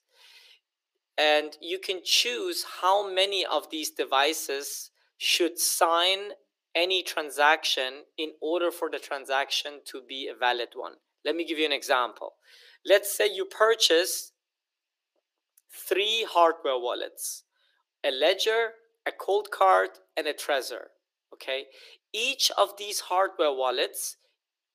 and you can choose how many of these devices should sign any transaction in order for the transaction to be a valid one let me give you an example let's say you purchase 3 hardware wallets a ledger a cold card and a trezor okay each of these hardware wallets